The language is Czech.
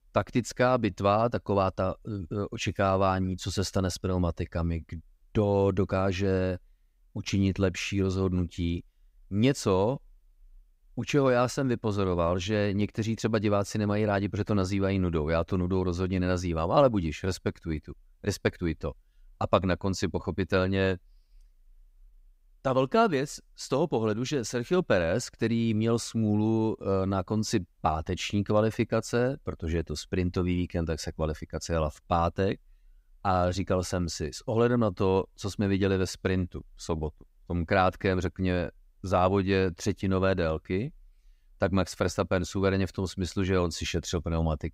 taktická bitva, taková ta očekávání, co se stane s pneumatikami, kdo dokáže učinit lepší rozhodnutí. Něco, u čeho já jsem vypozoroval, že někteří třeba diváci nemají rádi, protože to nazývají nudou. Já to nudou rozhodně nenazývám, ale budíš, respektuji to, respektuj to. A pak na konci pochopitelně ta velká věc z toho pohledu, že Sergio Perez, který měl smůlu na konci páteční kvalifikace, protože je to sprintový víkend, tak se kvalifikace jela v pátek a říkal jsem si, s ohledem na to, co jsme viděli ve sprintu v sobotu, v tom krátkém, řekně, závodě třetinové délky, tak Max Verstappen suverénně v tom smyslu, že on si šetřil